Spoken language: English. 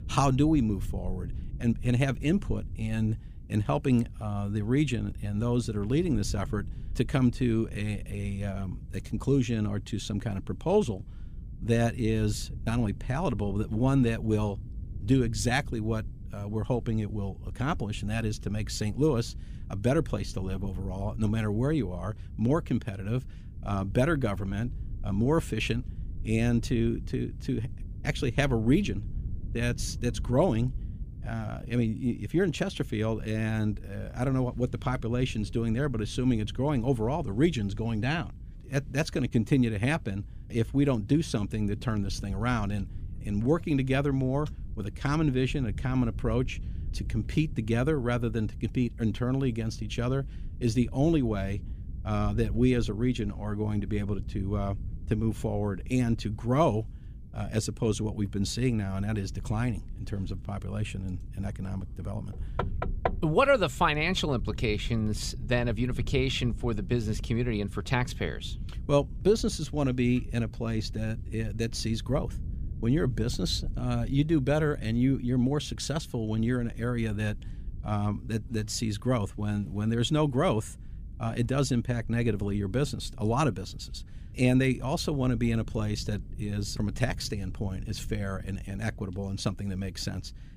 How do we move forward? And, and have input in in helping uh, the region and those that are leading this effort to come to a, a, um, a conclusion or to some kind of proposal that is not only palatable, but one that will do exactly what uh, we're hoping it will accomplish, and that is to make St. Louis a better place to live overall, no matter where you are, more competitive, uh, better government, uh, more efficient, and to to to actually have a region that's that's growing. Uh, I mean, if you're in Chesterfield, and uh, I don't know what, what the population is doing there, but assuming it's growing overall, the region's going down. That's going to continue to happen if we don't do something to turn this thing around and and working together more. With a common vision, a common approach to compete together rather than to compete internally against each other is the only way uh, that we as a region are going to be able to, uh, to move forward and to grow uh, as opposed to what we've been seeing now, and that is declining in terms of population and, and economic development. What are the financial implications then of unification for the business community and for taxpayers? Well, businesses want to be in a place that, uh, that sees growth when you're a business uh, you do better and you, you're more successful when you're in an area that, um, that, that sees growth when, when there's no growth uh, it does impact negatively your business a lot of businesses and they also want to be in a place that is from a tax standpoint is fair and, and equitable and something that makes sense